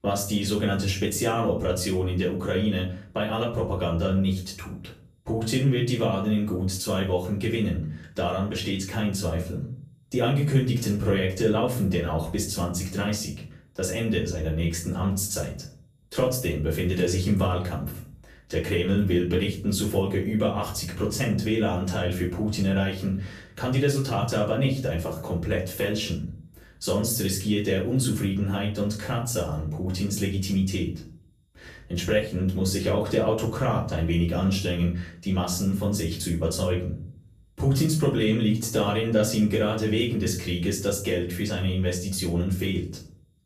was die sogenannte Spezialoperation in der Ukraine bei aller Propaganda nicht tut. Putin wird die Wahlen in gut zwei Wochen gewinnen, daran besteht kein Zweifel. Die angekündigten Projekte laufen denn auch bis 2030, das Ende seiner nächsten Amtszeit. Trotzdem befindet er sich im Wahlkampf. Der Kreml will Berichten zufolge über 80% Wähleranteil für Putin erreichen, kann die Resultate aber nicht einfach komplett fälschen, sonst riskiert er Unzufriedenheit und Kratzer an Putins Legitimität. Entsprechend muss sich auch der Autokrat ein wenig anstrengen, die Massen von sich zu überzeugen. Putins Problem liegt darin, dass ihm gerade wegen des Krieges das Geld für seine Investitionen fehlt.